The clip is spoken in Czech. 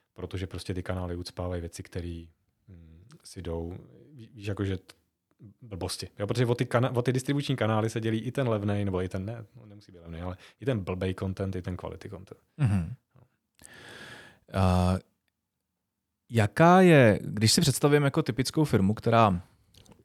protože prostě ty kanály ucpávají věci, které si hmm, si jdou. Ví, Jakože t- Blbosti. Ja, protože o ty, kana- o ty distribuční kanály se dělí i ten levný, nebo i ten ne, no nemusí být levný, ale i ten blbý content, i ten kvalitní content. Mm-hmm. No. Uh, jaká je, když si představím jako typickou firmu, která